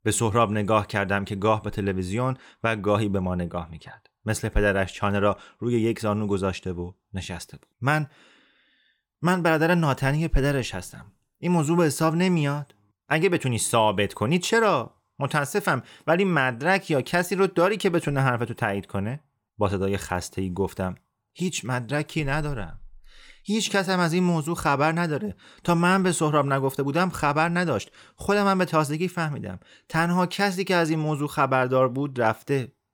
به سهراب نگاه کردم که گاه به تلویزیون و گاهی به ما نگاه میکرد مثل پدرش چانه را روی یک زانو گذاشته و بو، نشسته بود من من برادر ناتنی پدرش هستم این موضوع به حساب نمیاد اگه بتونی ثابت کنی چرا متاسفم ولی مدرک یا کسی رو داری که بتونه حرفتو تایید کنه با صدای خسته ای گفتم هیچ مدرکی ندارم هیچ کس هم از این موضوع خبر نداره تا من به سهراب نگفته بودم خبر نداشت خودم هم به تازگی فهمیدم تنها کسی که از این موضوع خبردار بود رفته